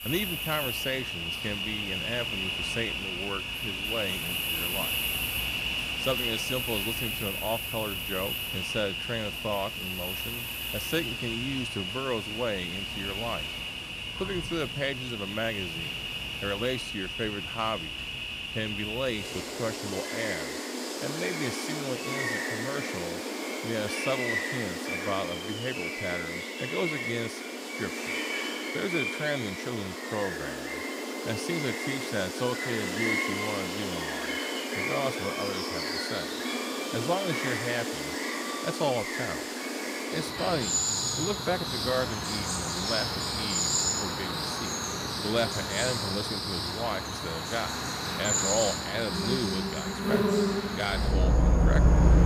and even conversations can be an avenue for Satan to work his way into your life. Something as simple as listening to an off color joke and set a train of thought in motion, as Satan can use to burrow his way into your life. Flipping through the pages of a magazine that relates to your favorite hobby can be laced with questionable ads. And maybe a seemingly innocent commercial may have subtle hints about a behavioral pattern that goes against scripture. There's a trend in children's programming that seems to teach that it's okay to do what you want to do in life, regardless of what others have to say. As long as you're happy, that's all that counts. And it's funny. We look back at the Garden of Eden and we laugh at Eve for being deceived. We laugh at Adam for listening to his wife instead of God. After all, Adam knew what God expected. God told him directly.